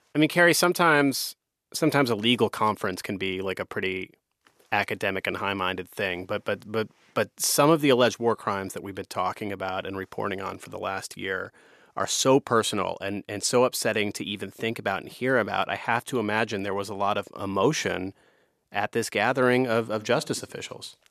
I mean Carrie sometimes sometimes a legal conference can be like a pretty Academic and high minded thing but but but but some of the alleged war crimes that we've been talking about and reporting on for the last year are so personal and and so upsetting to even think about and hear about. I have to imagine there was a lot of emotion at this gathering of, of justice officials